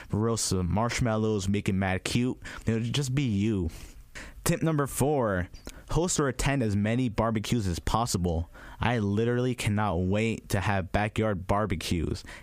roast some marshmallows, make it mad cute. It'll just be you. Tip number four host or attend as many barbecues as possible. I literally cannot wait to have backyard barbecues,